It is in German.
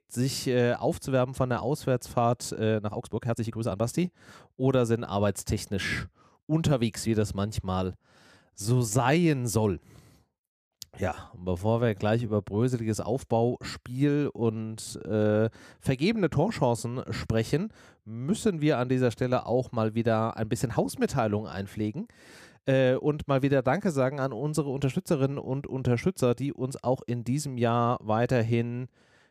sich äh, aufzuwerben von der Auswärtsfahrt äh, nach Augsburg, herzliche Grüße an Basti, oder sind arbeitstechnisch unterwegs, wie das manchmal so sein soll. Ja, bevor wir gleich über bröseliges Aufbauspiel und äh, vergebene Torchancen sprechen, müssen wir an dieser Stelle auch mal wieder ein bisschen Hausmitteilung einpflegen äh, und mal wieder Danke sagen an unsere Unterstützerinnen und Unterstützer, die uns auch in diesem Jahr weiterhin,